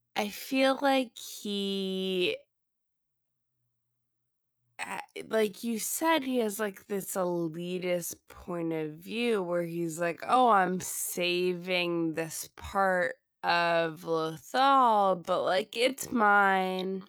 i feel like he like you said, he has like this elitist point of view where he's like, Oh, I'm saving this part of Lothal, but like it's mine